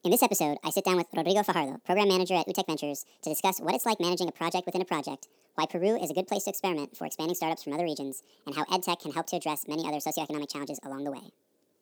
In this episode, I sit down with Rodrigo Fajardo, Program Manager at Utech Ventures, to discuss what it's like managing a project within a project, why Peru is a good place to experiment for expanding startups from other regions, and how edtech can help to address many other socioeconomic challenges along the way.